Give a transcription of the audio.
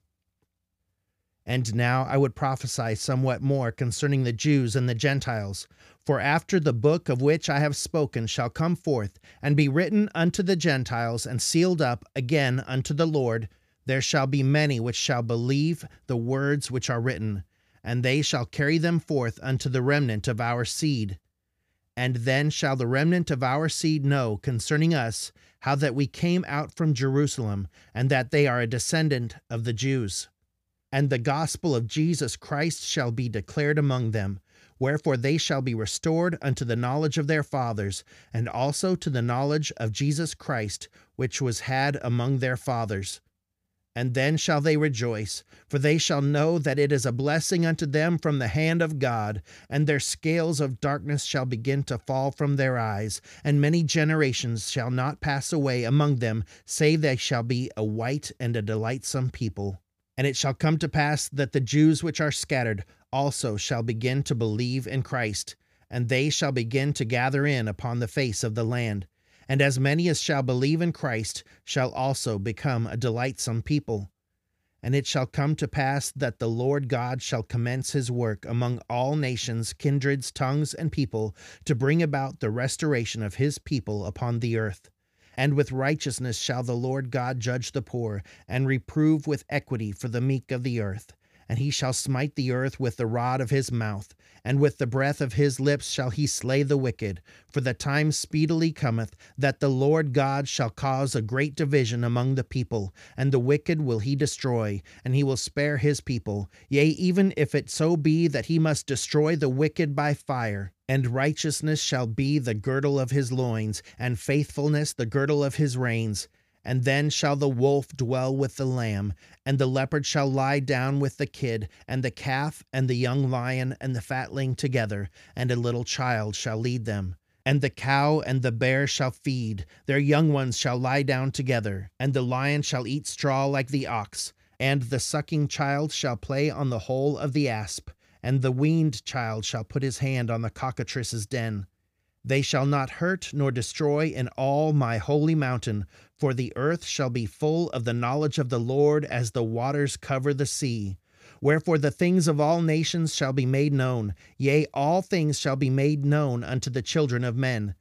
And now I would prophesy somewhat more concerning the Jews and the Gentiles. For after the book of which I have spoken shall come forth, and be written unto the Gentiles, and sealed up again unto the Lord, there shall be many which shall believe the words which are written, and they shall carry them forth unto the remnant of our seed. And then shall the remnant of our seed know concerning us how that we came out from Jerusalem, and that they are a descendant of the Jews. And the gospel of Jesus Christ shall be declared among them, wherefore they shall be restored unto the knowledge of their fathers, and also to the knowledge of Jesus Christ, which was had among their fathers. And then shall they rejoice, for they shall know that it is a blessing unto them from the hand of God, and their scales of darkness shall begin to fall from their eyes, and many generations shall not pass away among them, save they shall be a white and a delightsome people. And it shall come to pass that the Jews which are scattered also shall begin to believe in Christ, and they shall begin to gather in upon the face of the land. And as many as shall believe in Christ shall also become a delightsome people. And it shall come to pass that the Lord God shall commence his work among all nations, kindreds, tongues, and people, to bring about the restoration of his people upon the earth. And with righteousness shall the Lord God judge the poor, and reprove with equity for the meek of the earth. And he shall smite the earth with the rod of his mouth, and with the breath of his lips shall he slay the wicked. For the time speedily cometh that the Lord God shall cause a great division among the people, and the wicked will he destroy, and he will spare his people. Yea, even if it so be that he must destroy the wicked by fire, and righteousness shall be the girdle of his loins, and faithfulness the girdle of his reins. And then shall the wolf dwell with the lamb, and the leopard shall lie down with the kid, and the calf, and the young lion, and the fatling together, and a little child shall lead them. And the cow and the bear shall feed, their young ones shall lie down together, and the lion shall eat straw like the ox, and the sucking child shall play on the hole of the asp, and the weaned child shall put his hand on the cockatrice's den. They shall not hurt nor destroy in all my holy mountain, for the earth shall be full of the knowledge of the Lord as the waters cover the sea. Wherefore the things of all nations shall be made known, yea, all things shall be made known unto the children of men.